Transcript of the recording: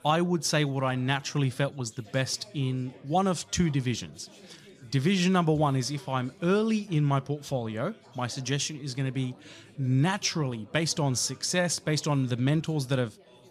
I would say what I naturally felt was the best in one of two divisions. Division number one is if I'm early in my portfolio, my suggestion is going to be naturally based on success, based on the mentors that have